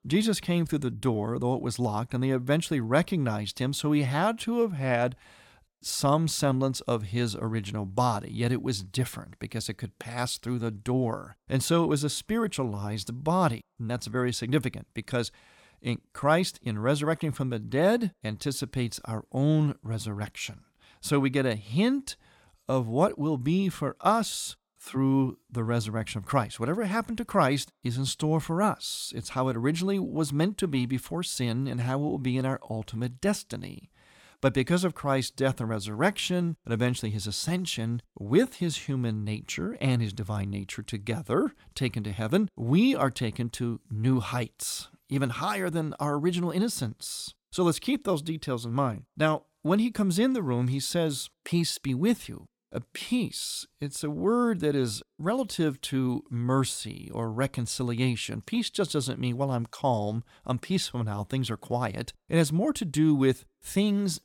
Jesus came through the door, though it was locked, and they eventually recognized him, so he had to have had some semblance of his original body. Yet it was different because it could pass through the door. And so it was a spiritualized body. And that's very significant because. In Christ, in resurrecting from the dead, anticipates our own resurrection. So we get a hint of what will be for us through the resurrection of Christ. Whatever happened to Christ is in store for us. It's how it originally was meant to be before sin and how it will be in our ultimate destiny. But because of Christ's death and resurrection, and eventually his ascension, with his human nature and his divine nature together, taken to heaven, we are taken to new heights even higher than our original innocence. So let's keep those details in mind. Now, when he comes in the room, he says, "Peace be with you." A peace, it's a word that is relative to mercy or reconciliation. Peace just doesn't mean "well, I'm calm, I'm peaceful now, things are quiet." It has more to do with things